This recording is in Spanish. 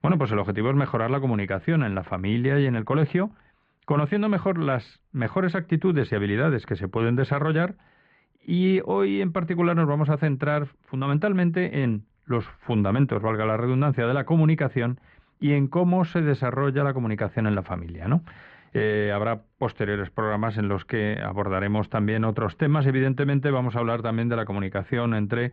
Bueno, pues el objetivo es mejorar la comunicación en la familia y en el colegio. Conociendo mejor las mejores actitudes y habilidades que se pueden desarrollar y hoy en particular nos vamos a centrar fundamentalmente en los fundamentos, valga la redundancia, de la comunicación y en cómo se desarrolla la comunicación en la familia, ¿no? Eh, habrá posteriores programas en los que abordaremos también otros temas. Evidentemente, vamos a hablar también de la comunicación entre